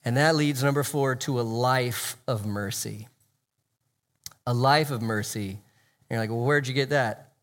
And that leads, number four, to a life of mercy. A life of mercy. You're like, well, where'd you get that?